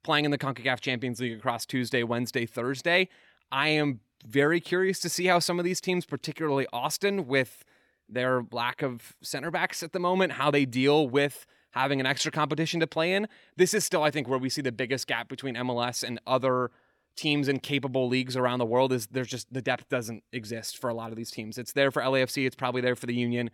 playing in the CONCACAF Champions League across Tuesday, Wednesday, Thursday. I am very curious to see how some of these teams, particularly Austin, with their lack of center backs at the moment, how they deal with having an extra competition to play in. This is still, I think, where we see the biggest gap between MLS and other teams and capable leagues around the world. Is there's just the depth doesn't exist for a lot of these teams. It's there for LAFC. It's probably there for the Union.